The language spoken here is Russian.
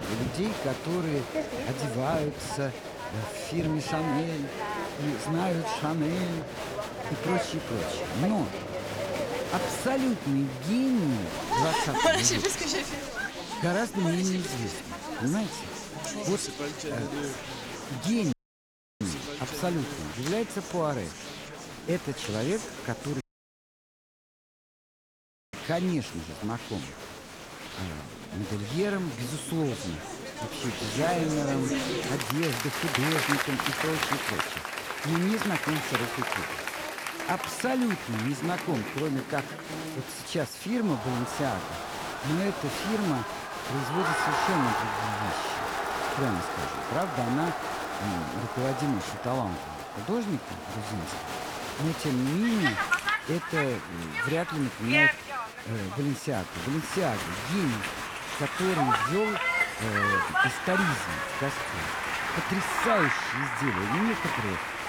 людей, которые одеваются в фирме Шанель и знают Шанель и прочее, прочее. Но абсолютные гении XX века гораздо менее известны, понимаете? Вот э, гением абсолютным является Пуаре. Это человек, который, конечно же, знаком модельером, безусловно, вообще дизайнером, одежды, художником и прочее, прочее. Но не знаком широкой публике. Абсолютно не знаком, кроме как вот сейчас фирма Баленсиага, но эта фирма производит совершенно другие вещи. Прямо скажем. Правда, она руководима очень талантливым художником грузинским, но, тем не менее, это вряд ли напоминает Баленсиагу, Баленсиага, гений, который ввел э, историзм в костюм, потрясающие изделия, некоторые